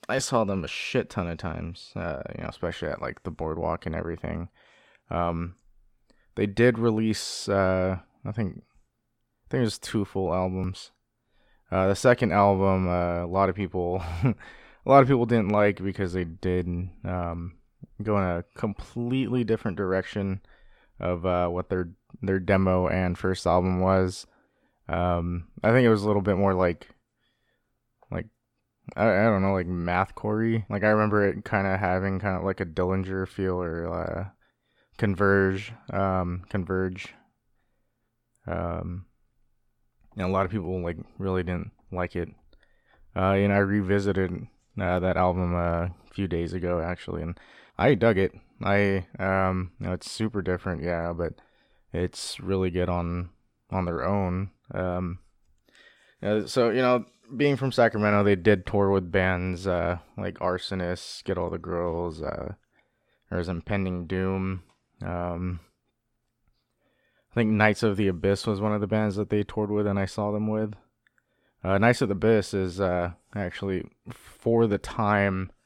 I saw them a shit ton of times, uh, you know, especially at like the boardwalk and everything. Um, they did release, uh, I, think, I think, it was two full albums. Uh, the second album, uh, a lot of people, a lot of people didn't like because they did um, go in a completely different direction of uh, what their their demo and first album was. Um, I think it was a little bit more like. I, I don't know like math Corey like I remember it kind of having kind of like a dillinger feel or uh, converge um, converge And um, you know, a lot of people like really didn't like it and uh, you know, I revisited uh, that album uh, a few days ago actually and I dug it I um, you know, it's super different yeah but it's really good on on their own Um, you know, so you know being from Sacramento, they did tour with bands uh, like Arsonist, Get All the Girls, there's uh, Impending Doom. Um, I think Knights of the Abyss was one of the bands that they toured with and I saw them with. Uh, Knights of the Abyss is uh, actually, for the time,